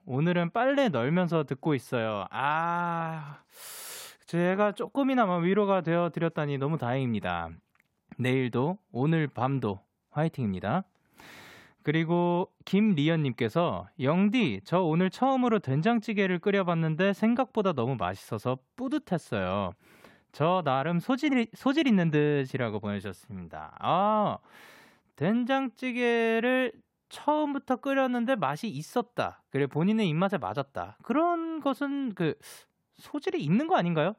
오늘은 빨래 널면서 듣고 있어요. 아, 제가 조금이나마 위로가 되어드렸다니 너무 다행입니다. 내일도, 오늘 밤도 화이팅입니다. 그리고, 김리연님께서, 영디, 저 오늘 처음으로 된장찌개를 끓여봤는데, 생각보다 너무 맛있어서 뿌듯했어요. 저 나름 소질, 소질 있는 듯이라고 보내주셨습니다. 아, 된장찌개를 처음부터 끓였는데 맛이 있었다. 그리 그래, 본인의 입맛에 맞았다. 그런 것은 그, 소질이 있는 거 아닌가요?